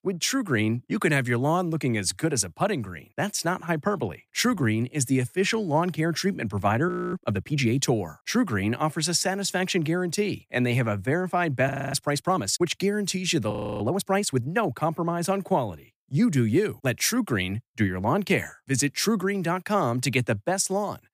With True Green, you can have your lawn looking as good as a putting green. That's not hyperbole. True green is the official lawn care treatment provider of the PGA Tour. True green offers a satisfaction guarantee, and they have a verified best price promise, which guarantees you the lowest price with no compromise on quality. You do you. Let True Green do your lawn care. Visit truegreen.com to get the best lawn